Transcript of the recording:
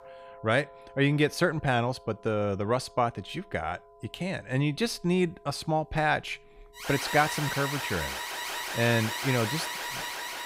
right or you can get certain panels but the, the rust spot that you've got you can't and you just need a small patch but it's got some curvature in it and you know just